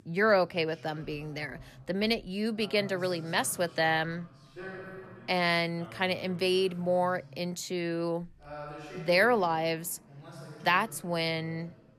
you're okay with them being there. The minute you begin to really mess with them and kind of invade more into their lives, that's when